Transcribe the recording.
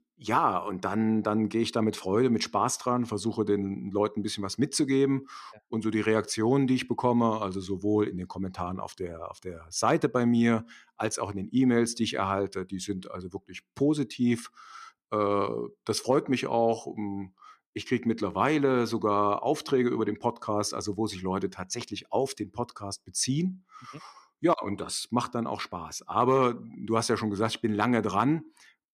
ja, und dann, dann gehe ich da mit Freude, mit Spaß dran, versuche den Leuten ein bisschen was mitzugeben. Und so die Reaktionen, die ich bekomme, also sowohl in den Kommentaren auf der, auf der Seite bei mir, als auch in den E-Mails, die ich erhalte, die sind also wirklich positiv. Das freut mich auch. Ich kriege mittlerweile sogar Aufträge über den Podcast, also wo sich Leute tatsächlich auf den Podcast beziehen. Okay. Ja, und das macht dann auch Spaß. Aber du hast ja schon gesagt, ich bin lange dran.